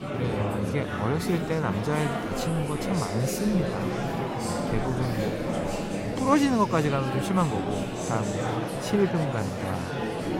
그래요 이게 어렸을 때남자애도 다치는 거참 많습니다 뭐, 대부분 뭐 부러지는 것까지 가면 좀 심한 거고 다뭐 실금 간다